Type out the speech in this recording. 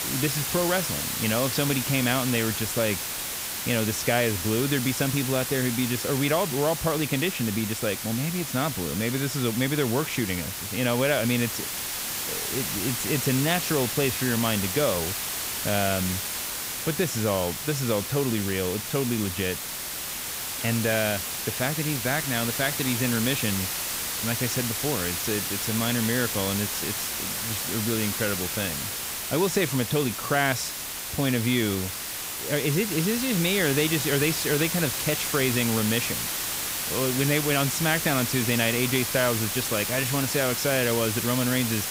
this is pro wrestling. You know, if somebody came out and they were just like you know the sky is blue there'd be some people out there who'd be just or we'd all we're all partly conditioned to be just like well maybe it's not blue maybe this is a maybe they're work shooting us or you know what i mean it's it, it's it's a natural place for your mind to go um but this is all this is all totally real it's totally legit and uh the fact that he's back now and the fact that he's in remission and like i said before it's a, it's a minor miracle and it's it's just a really incredible thing i will say from a totally crass point of view is it is this just me or are they just are they are they kind of catchphrasing remission? When they went on SmackDown on Tuesday night, AJ Styles was just like, "I just want to say how excited I was that Roman Reigns is